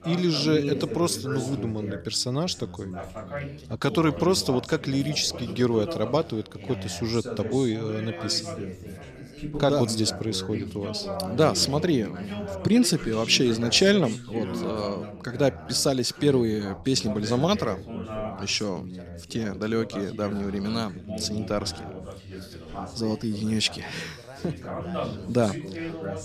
или же это просто, ну, выдуманный персонаж такой? который просто вот как лирический герой отрабатывает какой-то сюжет тобой, написанный. Как да. вот здесь происходит у вас? Да, смотри, в принципе, вообще изначально, вот когда писались первые песни Бальзаматра, еще в те далекие давние времена, санитарские, золотые единички. Да.